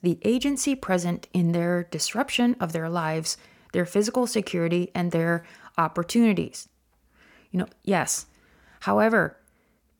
the agency present in their disruption of their lives their physical security and their opportunities you know yes however